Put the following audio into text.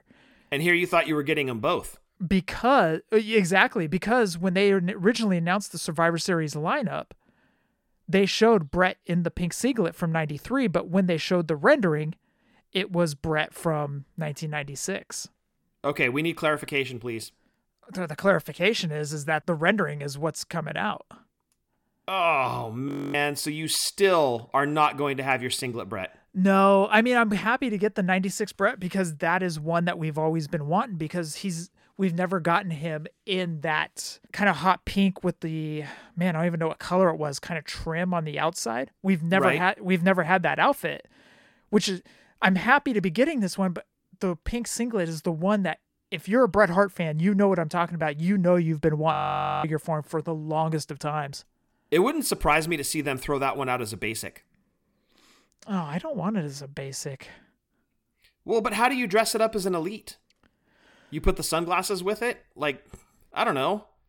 And here you thought you were getting them both. Because exactly. Because when they originally announced the Survivor Series lineup, they showed Brett in the Pink singlet from ninety three, but when they showed the rendering, it was Brett from nineteen ninety six. Okay, we need clarification, please. So the clarification is is that the rendering is what's coming out. Oh man. So you still are not going to have your singlet Brett. No, I mean I'm happy to get the ninety six Brett because that is one that we've always been wanting because he's we've never gotten him in that kind of hot pink with the man, I don't even know what color it was, kind of trim on the outside. We've never right. had we've never had that outfit. Which is I'm happy to be getting this one, but the pink singlet is the one that if you're a Bret Hart fan, you know what I'm talking about. You know you've been wanting figure form for the longest of times. It wouldn't surprise me to see them throw that one out as a basic. Oh, I don't want it as a basic. Well, but how do you dress it up as an elite? You put the sunglasses with it? Like, I don't know.